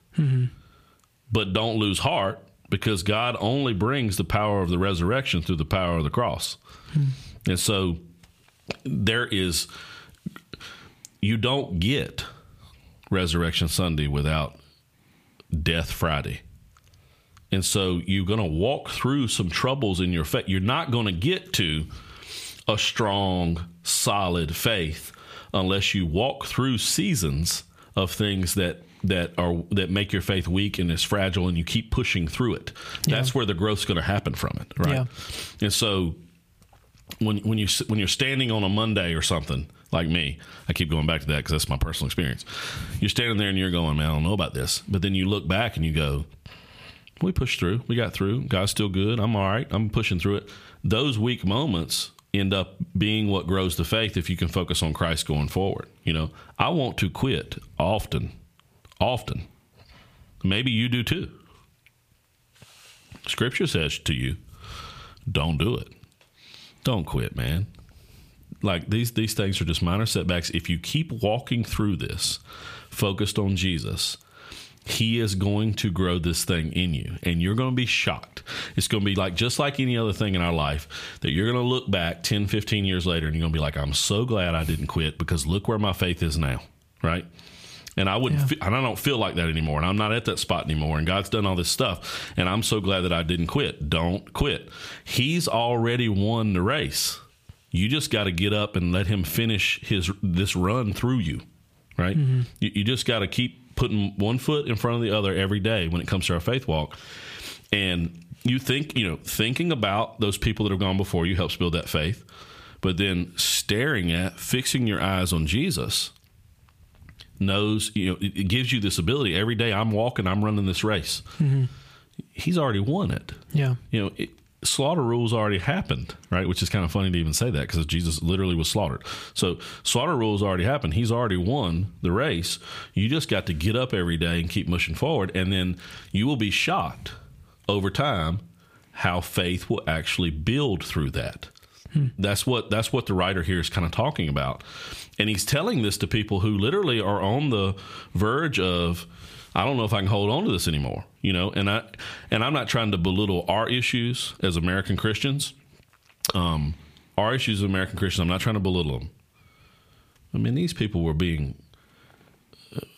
-hmm. But don't lose heart because God only brings the power of the resurrection through the power of the cross. Mm -hmm. And so there is, you don't get Resurrection Sunday without Death Friday. And so, you're going to walk through some troubles in your faith. You're not going to get to a strong, solid faith unless you walk through seasons of things that, that, are, that make your faith weak and it's fragile and you keep pushing through it. That's yeah. where the growth is going to happen from it, right? Yeah. And so, when, when, you, when you're standing on a Monday or something like me, I keep going back to that because that's my personal experience. You're standing there and you're going, man, I don't know about this. But then you look back and you go, we pushed through we got through god's still good i'm all right i'm pushing through it those weak moments end up being what grows the faith if you can focus on christ going forward you know i want to quit often often maybe you do too scripture says to you don't do it don't quit man like these these things are just minor setbacks if you keep walking through this focused on jesus he is going to grow this thing in you and you're going to be shocked it's gonna be like just like any other thing in our life that you're gonna look back 10 15 years later and you're gonna be like I'm so glad I didn't quit because look where my faith is now right and I wouldn't yeah. feel, and I don't feel like that anymore and I'm not at that spot anymore and God's done all this stuff and I'm so glad that I didn't quit don't quit he's already won the race you just got to get up and let him finish his this run through you right mm-hmm. you, you just got to keep Putting one foot in front of the other every day when it comes to our faith walk. And you think, you know, thinking about those people that have gone before you helps build that faith. But then staring at, fixing your eyes on Jesus, knows, you know, it gives you this ability. Every day I'm walking, I'm running this race. Mm-hmm. He's already won it. Yeah. You know, it, slaughter rules already happened right which is kind of funny to even say that because jesus literally was slaughtered so slaughter rules already happened he's already won the race you just got to get up every day and keep mushing forward and then you will be shocked over time how faith will actually build through that hmm. that's what that's what the writer here is kind of talking about and he's telling this to people who literally are on the verge of i don't know if i can hold on to this anymore you know and i and i'm not trying to belittle our issues as american christians um, our issues as american christians i'm not trying to belittle them i mean these people were being